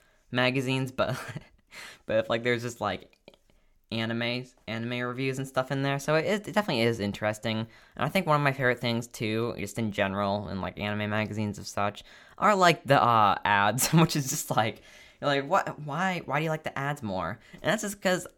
magazines but but if like there's just like anime, anime reviews and stuff in there, so it, is, it definitely is interesting, and I think one of my favorite things, too, just in general, in like, anime magazines of such, are, like, the, uh, ads, which is just, like, you're like, what, why, why do you like the ads more, and that's just because